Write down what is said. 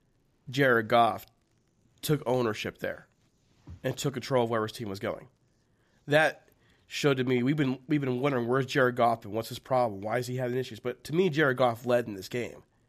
Jared Goff took ownership there and took control of where his team was going. That showed to me we've been we've been wondering where's Jared Goff and what's his problem. Why is he having issues? But to me Jared Goff led in this game.